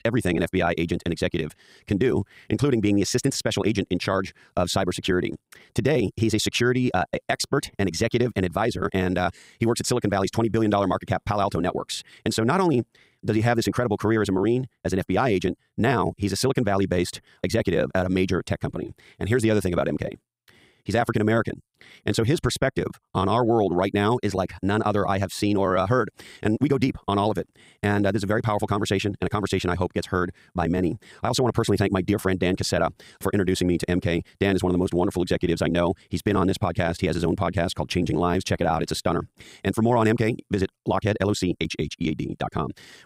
everything an FBI agent and executive can do, including being the assistant special agent in charge of cybersecurity. Today, he's a security uh, a expert and executive and advisor, and uh, he works at Silicon Valley's $20 billion market cap Palo Alto Networks. And so, not only does he have this incredible career as a Marine, as an FBI agent, now he's a Silicon Valley based executive at a major tech company. And here's the other thing about MK he's African American. And so, his perspective on our world right now is like none other I have seen or uh, heard. And we go deep on all of it. And uh, this is a very powerful conversation and a conversation I hope gets heard by many. I also want to personally thank my dear friend, Dan Cassetta, for introducing me to MK. Dan is one of the most wonderful executives I know. He's been on this podcast. He has his own podcast called Changing Lives. Check it out, it's a stunner. And for more on MK, visit lockhead, L O C H H E A D dot